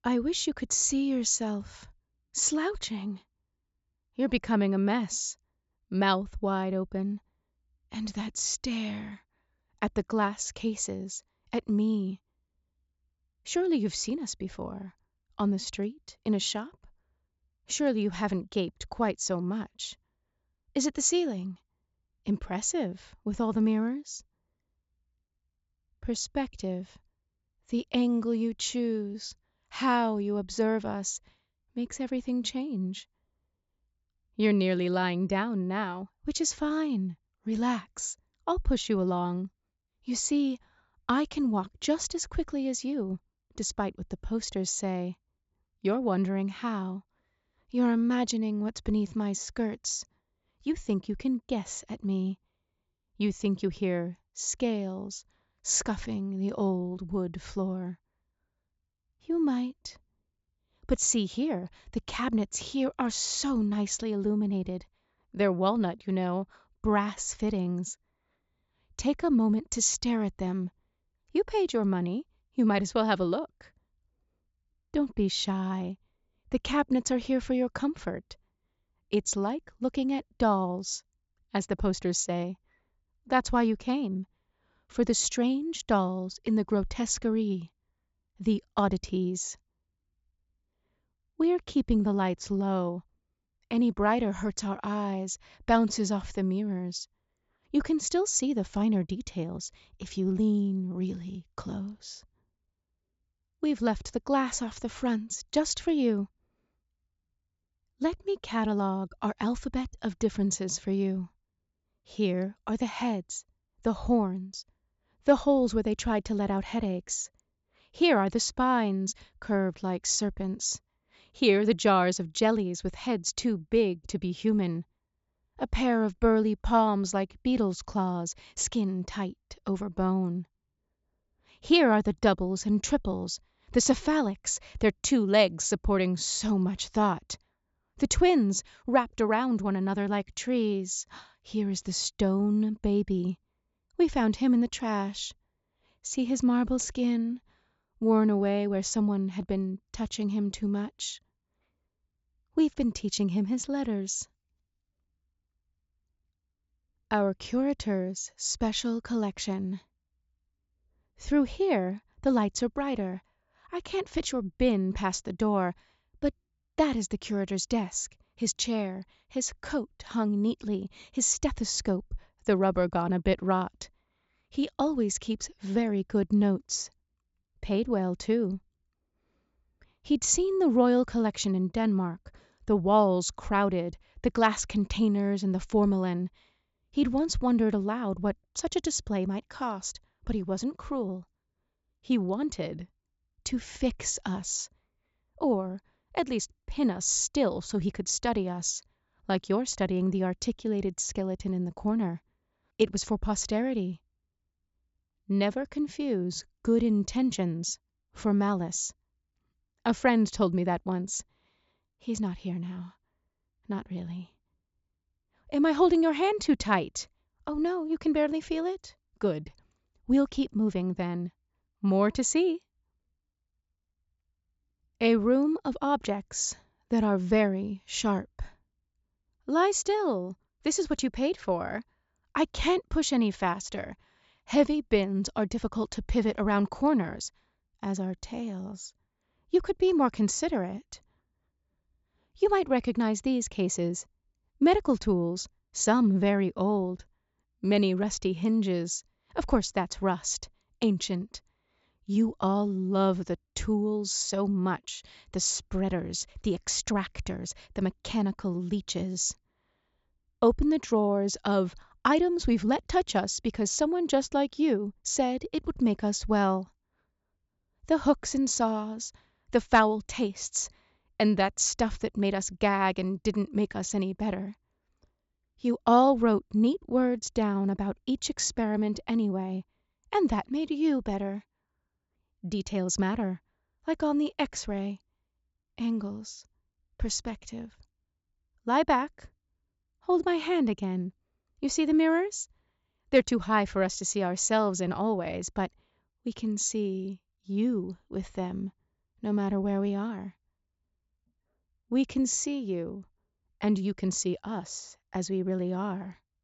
"I wish you could see yourself-slouching." "You're becoming a mess-mouth wide open-and that stare-at the glass cases-at me. Surely you've seen us before-on the street, in a shop? Surely you haven't gaped quite so much?" Is it the ceiling? Impressive, with all the mirrors. Perspective, the angle you choose, how you observe us, makes everything change. You're nearly lying down now. Which is fine. Relax. I'll push you along. You see, I can walk just as quickly as you, despite what the posters say. You're wondering how. You're imagining what's beneath my skirts. You think you can guess at me. You think you hear scales scuffing the old wood floor. You might. But see here, the cabinets here are so nicely illuminated. They're walnut, you know, brass fittings. Take a moment to stare at them. You paid your money, you might as well have a look. Don't be shy. The cabinets are here for your comfort it's like looking at dolls as the posters say that's why you came for the strange dolls in the grotesquerie the oddities we're keeping the lights low any brighter hurts our eyes bounces off the mirrors you can still see the finer details if you lean really close we've left the glass off the front just for you let me catalogue our alphabet of differences for you. Here are the heads, the horns, the holes where they tried to let out headaches; here are the spines, curved like serpents; here are the jars of jellies with heads too big to be human; a pair of burly palms like beetles' claws, skin tight over bone; here are the doubles and triples, the cephalics, their two legs supporting so much thought. The twins wrapped around one another like trees here is the stone baby we found him in the trash see his marble skin worn away where someone had been touching him too much we've been teaching him his letters our curator's special collection through here the lights are brighter i can't fit your bin past the door that is the curator's desk, his chair, his coat hung neatly, his stethoscope, the rubber gone a bit rot. He always keeps very good notes. Paid well, too. He'd seen the Royal Collection in Denmark, the walls crowded, the glass containers and the formalin. He'd once wondered aloud what such a display might cost, but he wasn't cruel. He wanted to fix us. Or, at least pin us still so he could study us like you're studying the articulated skeleton in the corner it was for posterity never confuse good intentions for malice a friend told me that once he's not here now not really am i holding your hand too tight oh no you can barely feel it good we'll keep moving then more to see a Room of Objects That Are Very Sharp.--"Lie still! this is what you paid for! I can't push any faster! Heavy bins are difficult to pivot around corners, as are tails! You could be more considerate." You might recognize these cases: medical tools, some very old; many rusty hinges-of course that's rust-ancient. You all love the tools so much, the spreaders, the extractors, the mechanical leeches. Open the drawers of "Items we've let touch us because someone just like you said it would make us well." The hooks and saws, the foul tastes, and that stuff that made us gag and didn't make us any better. You all wrote neat words down about each experiment anyway, and that made you better. Details matter-like on the X ray-angles, perspective. Lie back-hold my hand again-you see the mirrors? They're too high for us to see ourselves in always, but we can see YOU with them, no matter where we are. We can see you, and you can see us as we really are.